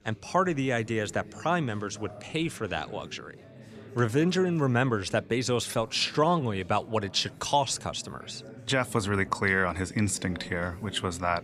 And part of the idea is that Prime members would pay for that luxury. Revengerin remembers that Bezos felt strongly about what it should cost customers. Jeff was really clear on his instinct here, which was